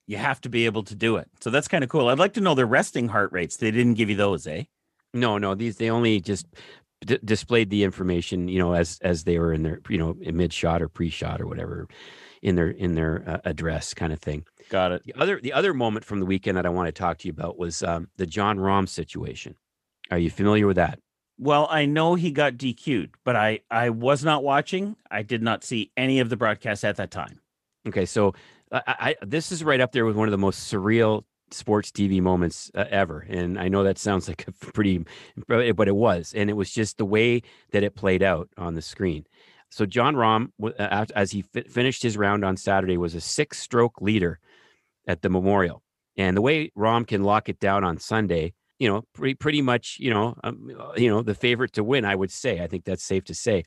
You have to be able to do it. So that's kind of cool. I'd like to know their resting heart rates. They didn't give you those, eh? No, no. These they only just. D- displayed the information, you know, as as they were in their, you know, mid shot or pre shot or whatever, in their in their uh, address kind of thing. Got it. The other the other moment from the weekend that I want to talk to you about was um, the John Rom situation. Are you familiar with that? Well, I know he got DQ'd, but I I was not watching. I did not see any of the broadcasts at that time. Okay, so I, I this is right up there with one of the most surreal sports tv moments uh, ever and i know that sounds like a pretty but it was and it was just the way that it played out on the screen so john rom uh, as he f- finished his round on saturday was a six stroke leader at the memorial and the way rom can lock it down on sunday you know pre- pretty much you know um, you know the favorite to win i would say i think that's safe to say